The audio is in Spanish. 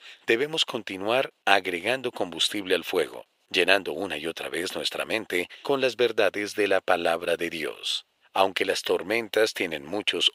debemos continuar agregando combustible al fuego llenando una y otra vez nuestra mente con las verdades de la palabra de Dios. Aunque las tormentas tienen muchos